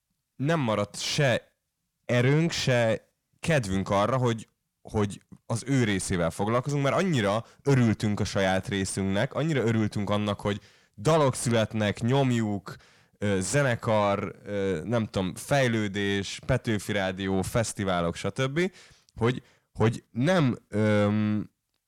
nem maradt se erőnk, se kedvünk arra, hogy, hogy az ő részével foglalkozunk, mert annyira örültünk a saját részünknek, annyira örültünk annak, hogy dalok születnek, nyomjuk, ö, zenekar, ö, nem tudom, fejlődés, petőfi rádió, fesztiválok, stb., hogy, hogy nem, ö,